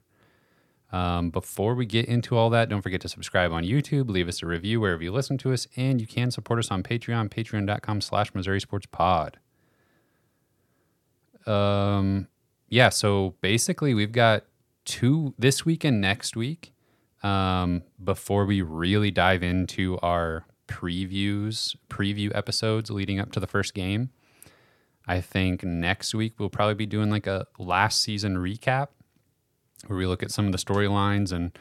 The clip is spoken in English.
um, before we get into all that don't forget to subscribe on youtube leave us a review wherever you listen to us and you can support us on patreon patreon.com slash missouri sports pod um, yeah so basically we've got two this week and next week um, before we really dive into our previews preview episodes leading up to the first game i think next week we'll probably be doing like a last season recap where we look at some of the storylines and